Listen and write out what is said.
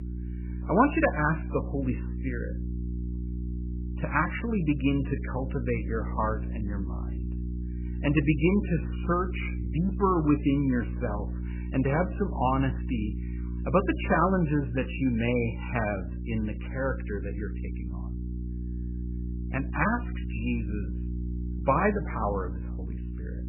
I want you to ask the Holy Spirit to actually begin to cultivate your heart and your mind. And to begin to search deeper within yourself and to have some honesty about the challenges that you may have in the character that you're taking on. And ask Jesus, by the power of his Holy Spirit,